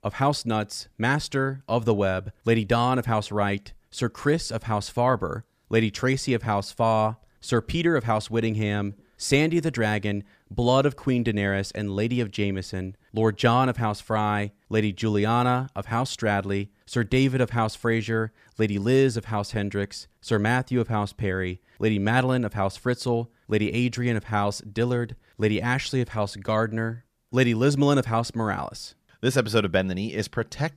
of House Nuts, Master of the Web, Lady Dawn of House Wright, Sir Chris of House Farber, Lady Tracy of House Faw, Sir Peter of House Whittingham, Sandy the Dragon, Blood of Queen Daenerys and Lady of Jameson, Lord John of House Fry, Lady Juliana of House Stradley, Sir David of House Fraser, Lady Liz of House Hendricks, Sir Matthew of House Perry, Lady Madeline of House Fritzel, Lady Adrian of House Dillard, Lady Ashley of House Gardner, Lady Lismelin of House Morales. This episode of Bend the Knee is